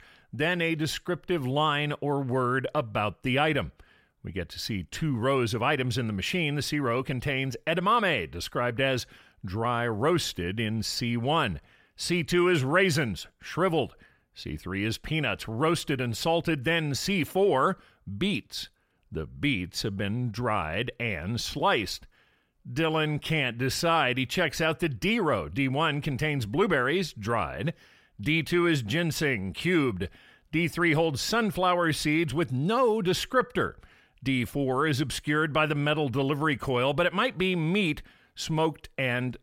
then a descriptive line or word about the item. We get to see two rows of items in the machine. The C row contains edamame, described as dry roasted in C1. C2 is raisins, shriveled. C3 is peanuts, roasted and salted. Then C4, beets. The beets have been dried and sliced. Dylan can't decide. He checks out the D row. D1 contains blueberries, dried. D2 is ginseng, cubed. D3 holds sunflower seeds with no descriptor. D4 is obscured by the metal delivery coil, but it might be meat, smoked and